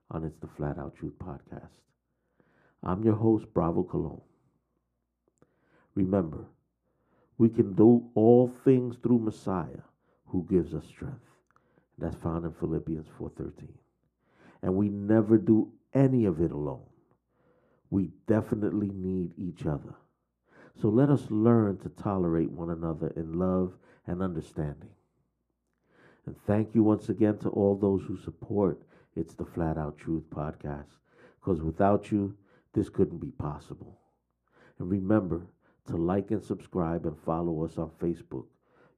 on It's the Flat Out Truth podcast. I'm your host, Bravo Cologne. Remember, we can do all things through Messiah who gives us strength that's found in philippians 4.13 and we never do any of it alone we definitely need each other so let us learn to tolerate one another in love and understanding and thank you once again to all those who support it's the flat out truth podcast because without you this couldn't be possible and remember to like and subscribe and follow us on facebook